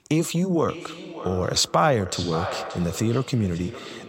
If you work or aspire to work in the theater community,